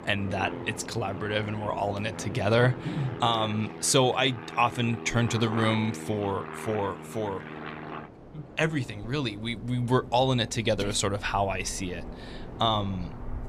And that it's collaborative, and we're all in it together. Um, so I often turn to the room for for for everything. Really, we we were all in it together. Is sort of how I see it. Um,